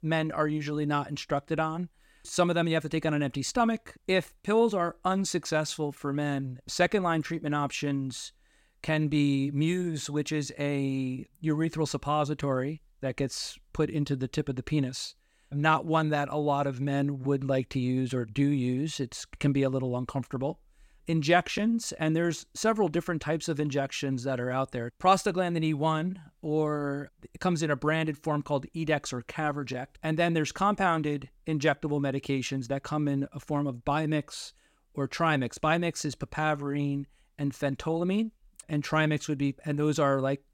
men are usually not instructed on. Some of them you have to take on an empty stomach. If pills are unsuccessful for men, second line treatment options can be Muse, which is a urethral suppository that gets put into the tip of the penis. Not one that a lot of men would like to use or do use, it can be a little uncomfortable. Injections and there's several different types of injections that are out there. Prostaglandin E1, or it comes in a branded form called Edex or Caverject, and then there's compounded injectable medications that come in a form of bimix or trimix. Bimix is papaverine and fentolamine, and trimix would be and those are like